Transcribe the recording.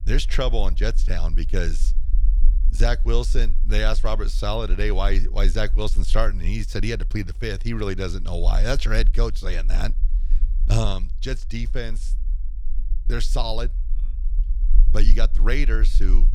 There's trouble in Jets Town because Zach Wilson, they asked Robert Sala today why why Zach Wilson's starting, and he said he had to plead the fifth. He really doesn't know why. That's your head coach saying that. Um Jets defense, they're solid. Mm-hmm. But you got the Raiders who.